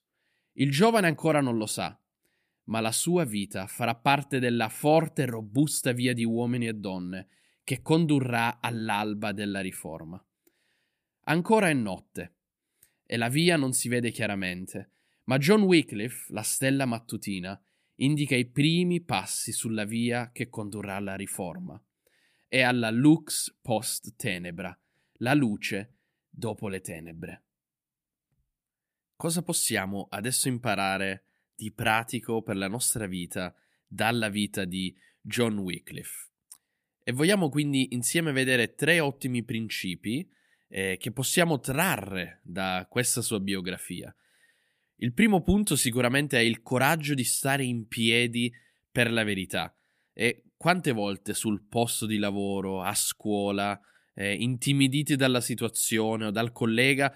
Il giovane ancora non lo sa, ma la sua vita farà parte della forte e robusta via di uomini e donne che condurrà all'alba della riforma. Ancora è notte. E la via non si vede chiaramente ma John Wycliffe la stella mattutina indica i primi passi sulla via che condurrà alla riforma È alla lux post tenebra la luce dopo le tenebre cosa possiamo adesso imparare di pratico per la nostra vita dalla vita di John Wycliffe e vogliamo quindi insieme vedere tre ottimi principi eh, che possiamo trarre da questa sua biografia. Il primo punto sicuramente è il coraggio di stare in piedi per la verità e quante volte sul posto di lavoro, a scuola, eh, intimiditi dalla situazione o dal collega,